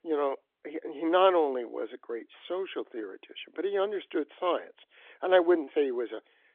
you know, he, he not only was a great social theoretician, but he understood science. And I wouldn't say he was a,